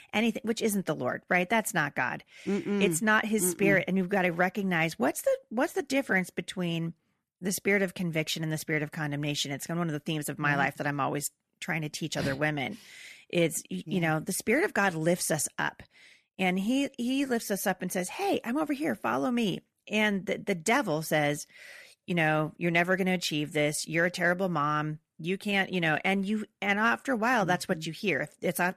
anything, which isn't the Lord, right? That's not God; Mm-mm. it's not His Mm-mm. Spirit. And you've got to recognize what's the what's the difference between the spirit of conviction and the spirit of condemnation. It's one of the themes of my mm-hmm. life that I am always trying to teach other women. It's you know, the spirit of God lifts us up and he he lifts us up and says hey i'm over here follow me and the, the devil says you know you're never gonna achieve this you're a terrible mom you can't you know and you and after a while that's what you hear if it's